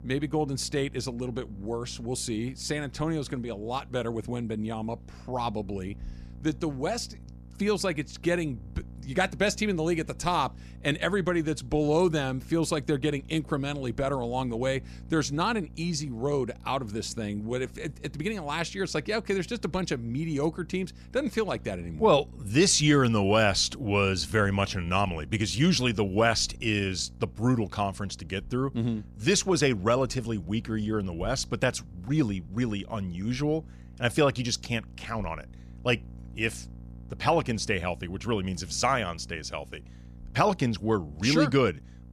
Maybe Golden State is a little bit worse. We'll see. San Antonio is going to be a lot better with Wynn Benyama, probably. That the West feels like it's getting you got the best team in the league at the top and everybody that's below them feels like they're getting incrementally better along the way. There's not an easy road out of this thing. What if at the beginning of last year it's like, yeah, okay, there's just a bunch of mediocre teams. Doesn't feel like that anymore. Well, this year in the West was very much an anomaly because usually the West is the brutal conference to get through. Mm-hmm. This was a relatively weaker year in the West, but that's really really unusual and I feel like you just can't count on it. Like if the Pelicans stay healthy, which really means if Zion stays healthy. Pelicans were really sure. good